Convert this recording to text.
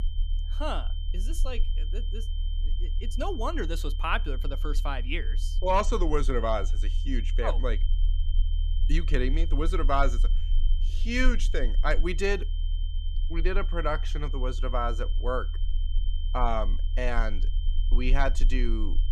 huh is this like this it's no wonder this was popular for the first five years well also the wizard of oz has a huge fan oh. like are you kidding me the wizard of oz is a huge thing I, we did we did a production of the wizard of oz at work um, and we had to do